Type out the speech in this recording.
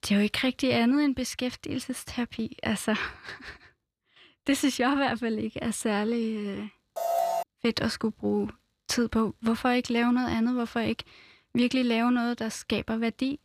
Det er jo ikke rigtig andet end beskæftigelsesterapi, altså det synes jeg i hvert fald ikke er særlig fedt at skulle bruge tid på. Hvorfor ikke lave noget andet, hvorfor ikke virkelig lave noget, der skaber værdi